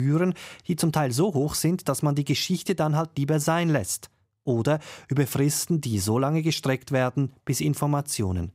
die zum Teil so hoch sind, dass man die Geschichte dann halt lieber sein lässt oder über Fristen, die so lange gestreckt werden, bis Informationen